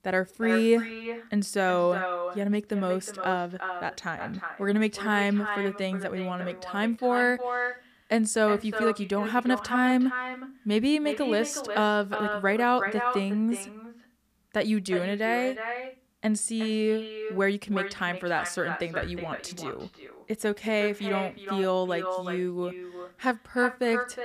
that are free, and so you gotta make the most of that time. We're gonna make time for the things that we wanna make time for. And so, if you feel like you don't have enough time, maybe make a list of, like, write out the things that you do in a day and see where you can make time for that certain thing that you want to do. It's okay if you don't feel like you have perfect